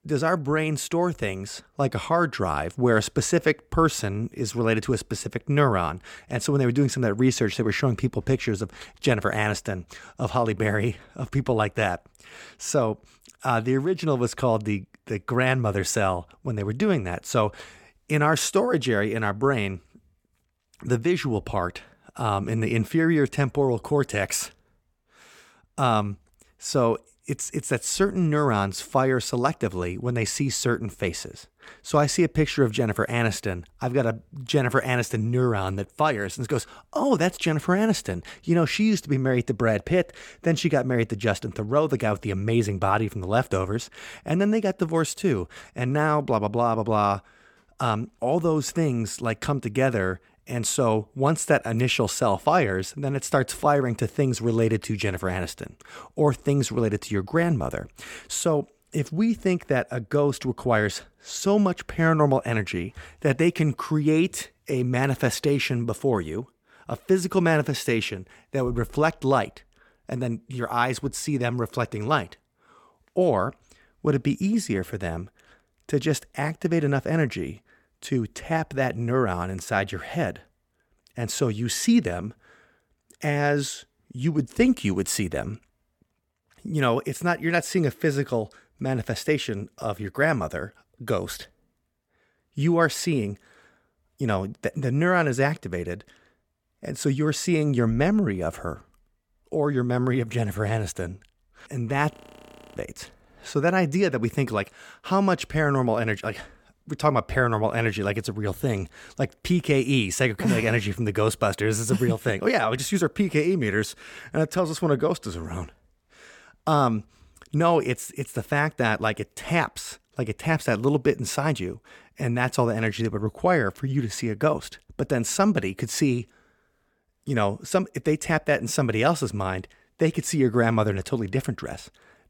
does our brain store things like a hard drive where a specific person is related to a specific neuron? And so when they were doing some of that research, they were showing people pictures of Jennifer Aniston, of Holly Berry, of people like that. So uh, the original was called the, the grandmother cell when they were doing that. So in our storage area in our brain, the visual part um, in the inferior temporal cortex. Um, so it's it's that certain neurons fire selectively when they see certain faces. So I see a picture of Jennifer Aniston. I've got a Jennifer Aniston neuron that fires and goes, Oh, that's Jennifer Aniston. You know, she used to be married to Brad Pitt, then she got married to Justin Thoreau, the guy with the amazing body from the leftovers, and then they got divorced too. And now blah, blah, blah, blah, blah. Um, all those things like come together. And so once that initial cell fires, then it starts firing to things related to Jennifer Aniston or things related to your grandmother. So if we think that a ghost requires so much paranormal energy that they can create a manifestation before you, a physical manifestation that would reflect light and then your eyes would see them reflecting light, or would it be easier for them to just activate enough energy to tap that neuron inside your head and so you see them as you would think you would see them you know it's not you're not seeing a physical manifestation of your grandmother ghost you are seeing you know th- the neuron is activated and so you're seeing your memory of her or your memory of Jennifer Aniston and that's activates so that idea that we think like how much paranormal energy like we're talking about paranormal energy like it's a real thing. Like PKE, psychokinetic energy from the Ghostbusters is a real thing. Oh, yeah, we just use our PKE meters and it tells us when a ghost is around. Um, no, it's it's the fact that like it taps, like it taps that little bit inside you and that's all the energy that would require for you to see a ghost. But then somebody could see, you know, some if they tap that in somebody else's mind, they could see your grandmother in a totally different dress